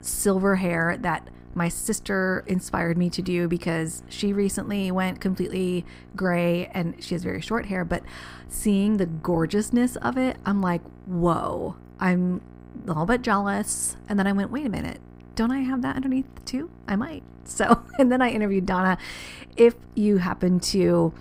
silver hair that my sister inspired me to do because she recently went completely gray and she has very short hair. But seeing the gorgeousness of it, I'm like, whoa, I'm a little bit jealous. And then I went, wait a minute, don't I have that underneath too? I might. So, and then I interviewed Donna. If you happen to